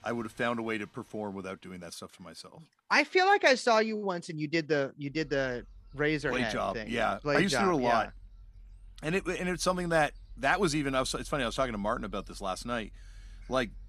I would have found a way to perform without doing that stuff to myself. I feel like I saw you once and you did the you did the razor head job. Thing. Yeah, Blade I used job, to do it a yeah. lot. And it and it's something that that was even. I was, it's funny. I was talking to Martin about this last night. Like